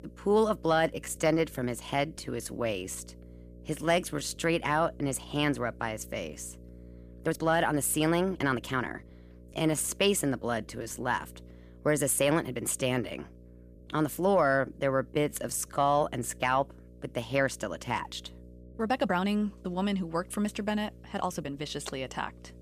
the pool of blood extended from his head to his waist his legs were straight out and his hands were up by his face there was blood on the ceiling and on the counter and a space in the blood to his left where his assailant had been standing on the floor there were bits of skull and scalp with the hair still attached. Rebecca Browning, the woman who worked for mister Bennett, had also been viciously attacked.